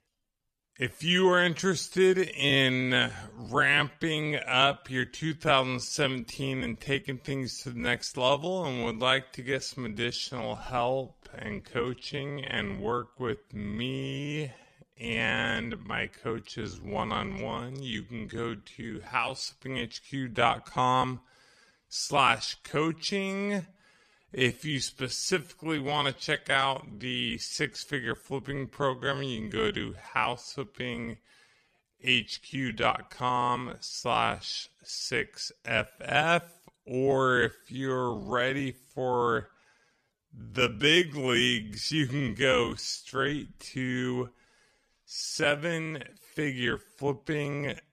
If you are interested in ramping up your 2017 and taking things to the next level and would like to get some additional help and coaching and work with me and my coaches one-on-one, you can go to HouseFlippingHQ.com slash coaching. If you specifically want to check out the 6-Figure Flipping Program, you can go to hq.com slash 6FF, or if you're ready for the big leagues. You can go straight to seven figure